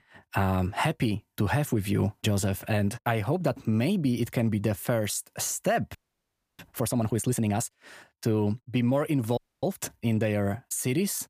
um, happy to have with you joseph and i hope that maybe it can be the first step for someone who is listening to us to be more involved in their cities